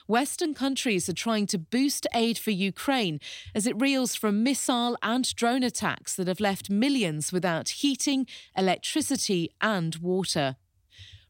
western countries are trying to boost aid for ukraine as it reels from missile and drone attacks that have left millions without heating electricity and water